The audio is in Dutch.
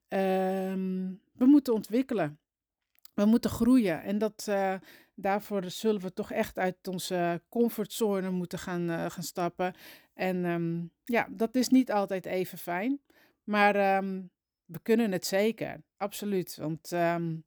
Um, we moeten ontwikkelen. We moeten groeien. En dat, uh, daarvoor zullen we toch echt uit onze comfortzone moeten gaan, uh, gaan stappen. En um, ja, dat is niet altijd even fijn. Maar. Um, we kunnen het zeker, absoluut. Want um,